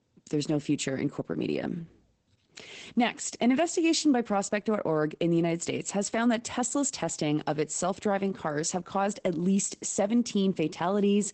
there's no future in corporate media next an investigation by prospect.org in the united states has found that tesla's testing of its self-driving cars have caused at least 17 fatalities